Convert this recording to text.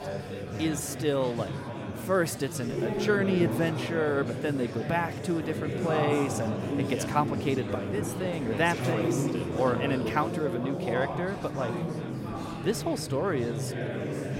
mm-hmm. is still like first it's an, a journey adventure, but then they go back to a different place and it gets yeah. complicated by this thing or There's that thing or that. an encounter of a new character. But like, this whole story is,